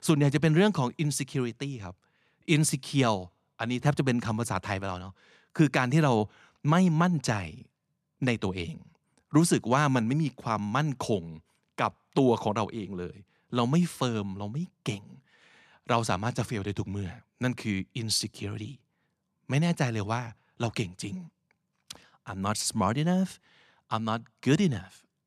ส่วนใหญ่จะเป็นเรื่องของ insecurity ครับ Insecure อันนี้แทบจะเป็นคำภาษาไทยไปแล้วเนาะคือการที่เราไม่มั่นใจในตัวเองรู้สึกว่ามันไม่มีความมั่นคงกับตัวของเราเองเลยเราไม่เฟิร์มเราไม่เก่งเราสามารถจะเฟลได้ทุกเมื่อนั่นคือ insecurity ไม่แน่ใจเลยว่าเราเก่งจริง I'm not smart enoughI'm not good